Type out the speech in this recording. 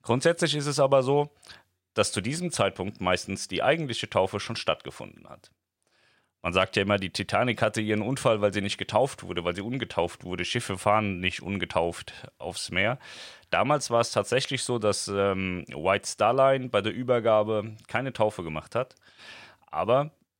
Grundsätzlich ist es aber so, dass zu diesem Zeitpunkt meistens die eigentliche Taufe schon stattgefunden hat. Man sagt ja immer, die Titanic hatte ihren Unfall, weil sie nicht getauft wurde, weil sie ungetauft wurde. Schiffe fahren nicht ungetauft aufs Meer. Damals war es tatsächlich so, dass ähm, White Star Line bei der Übergabe keine Taufe gemacht hat. Aber